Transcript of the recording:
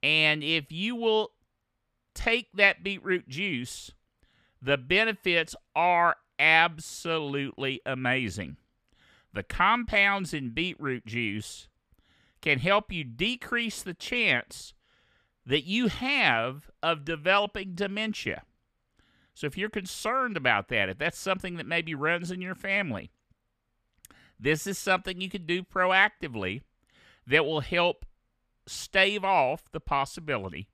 And if you will take that beetroot juice, the benefits are absolutely amazing. The compounds in beetroot juice can help you decrease the chance that you have of developing dementia. So, if you're concerned about that, if that's something that maybe runs in your family, this is something you can do proactively that will help stave off the possibility